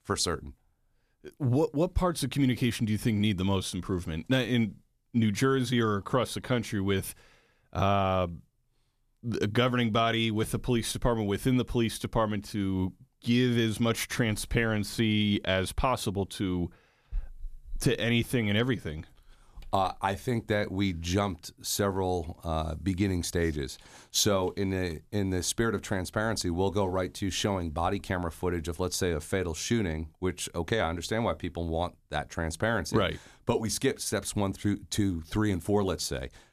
for certain. What, what parts of communication do you think need the most improvement Not in New Jersey or across the country with uh, the governing body, with the police department, within the police department, to give as much transparency as possible to to anything and everything. Uh, I think that we jumped several uh, beginning stages. So in the in the spirit of transparency we'll go right to showing body camera footage of let's say a fatal shooting, which okay, I understand why people want that transparency right but we skip steps one through two, three and four, let's say.